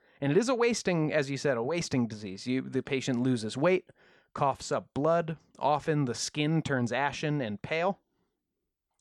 and it is a wasting, as you said, a wasting disease. You, the patient, loses weight, coughs up blood, often the skin turns ashen and pale.